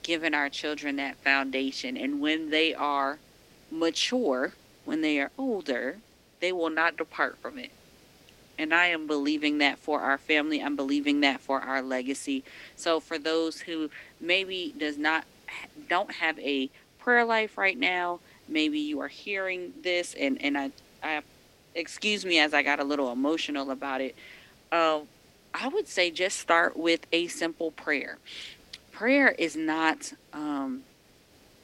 given our children that foundation. And when they are mature, when they are older, they will not depart from it and i am believing that for our family i'm believing that for our legacy so for those who maybe does not don't have a prayer life right now maybe you are hearing this and and i, I excuse me as i got a little emotional about it um, i would say just start with a simple prayer prayer is not um,